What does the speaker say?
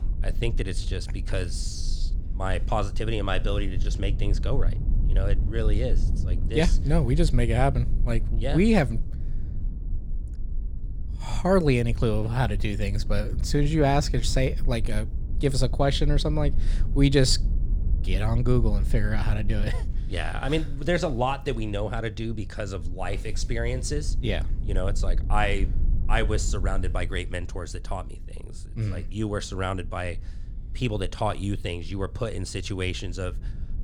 I think that it's just because my positivity and my ability to just make things go right. You know, it really is. It's like this. Yeah, no, we just make it happen. Like yeah. we have hardly any clue of how to do things, but as soon as you ask or say, like, uh, give us a question or something, like, we just get on Google and figure out how to do it. yeah, I mean, there's a lot that we know how to do because of life experiences. Yeah, you know, it's like I, I was surrounded by great mentors that taught me things. It's mm-hmm. Like you were surrounded by people that taught you things. You were put in situations of